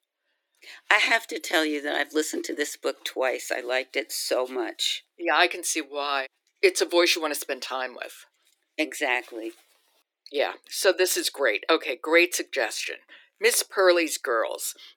I have to tell you that I've listened to this book twice. I liked it so much. Yeah, I can see why. It's a voice you want to spend time with. Exactly. Yeah. So this is great. Okay, great suggestion. Miss Perley's Girls